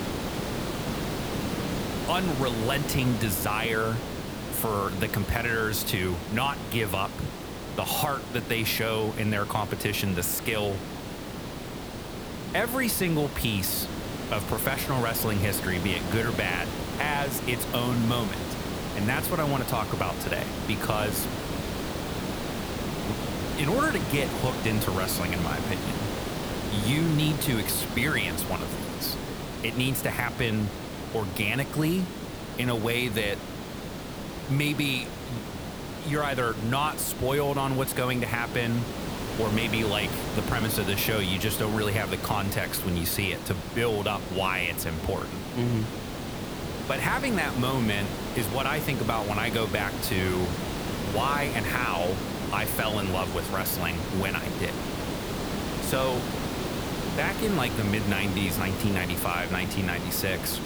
unrelenting desire for the competitors to not give up. The heart that they show in their competition, the skill. Every single piece of professional wrestling history, be it good or bad, has its own moment. And that's what I want to talk about today. Because in order to get hooked into wrestling, in my opinion, you need to experience one of these. It needs to happen organically in a way that maybe. You, you're either not spoiled on what's going to happen, or maybe like the premise of the show, you just don't really have the context when you see it to build up why it's important. Mm-hmm. But having that moment is what I think about when I go back to why and how I fell in love with wrestling when I did. So, back in like the mid 90s, 1995,